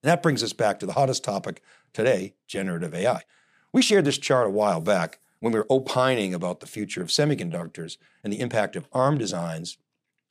And that brings us back to the hottest topic today generative AI. We shared this chart a while back when we were opining about the future of semiconductors and the impact of ARM designs